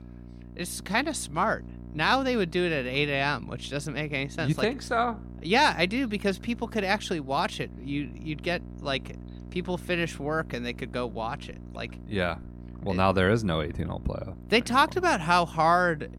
It's kind of smart now. They would do it at eight a.m., which doesn't make any sense. You like, think so? Yeah, I do because people could actually watch it. You You'd get like people finish work and they could go watch it. Like, yeah. Well, it, now there is no eighteen hole playoff. They right talked now. about how hard